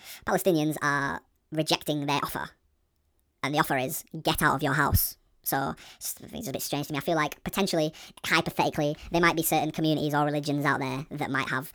Palestinians are rejecting their offer. And the offer is get out of your house. So, it's, just, it's just a bit strange to me. I feel like potentially, hypothetically, there might be certain communities or religions out there that might have